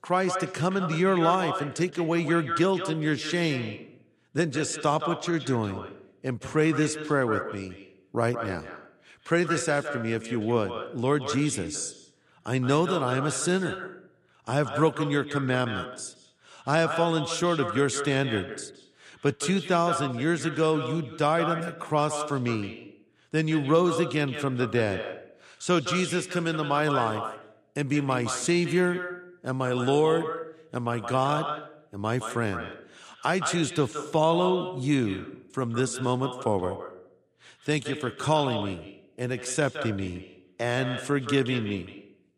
Christ to come into your life and take away your guilt and your shame, then just stop what you're doing and pray this prayer with me right now. Pray this after me, if you would. Lord Jesus, I know that I am a sinner. I have broken your commandments, I have fallen short of your standards. But 2,000 years ago, you died on that cross for me. Then you rose again from the dead. So, Jesus, come into my life and be my Savior and my Lord and my God and my friend. I choose to follow you from this moment forward. Thank you for calling me and accepting me and forgiving me.